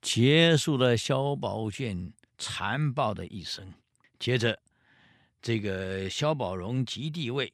结束了萧宝卷残暴的一生。接着，这个萧宝融即帝位